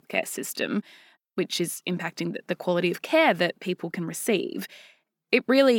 system which is impacting the quality of care that people can receive it really